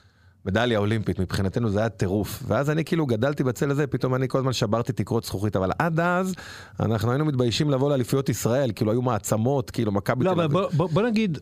מדליה אולימפית מבחינתנו, זה היה טירוף. ואז אני כאילו גדלתי בצל הזה, פתאום אני כל הזמן שברתי תקרות זכוכית, אבל עד אז אנחנו היינו מתביישים לבוא לאליפויות ישראל, כאילו היו מעצמות, כאילו מכבי לא, אבל בוא ב- ב- ב- נגיד